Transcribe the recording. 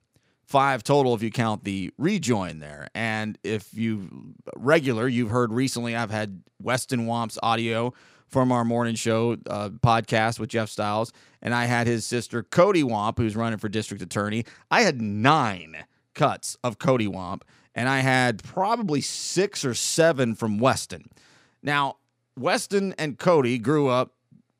five total if you count the rejoin there. And if you regular, you've heard recently, I've had Weston Womp's audio from our morning show uh, podcast with Jeff Styles, and I had his sister Cody Womp, who's running for district attorney. I had nine cuts of Cody Womp, and I had probably six or seven from Weston. Now. Weston and Cody grew up,